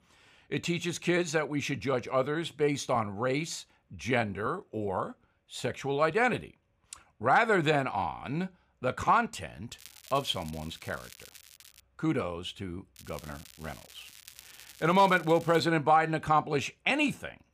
It teaches kids that we should judge others based on race, gender, or sexual identity, rather than on the content of someone's character. Kudos to Governor Reynolds. In a moment, will President Biden accomplish anything